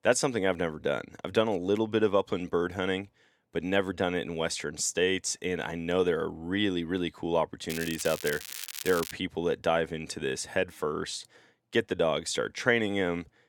that's something I've never done. I've done a little bit of upland bird hunting, but never done it in western states. And I know there are really, really cool opportunities out there. There are people that dive into this head first, get the dog, start training them.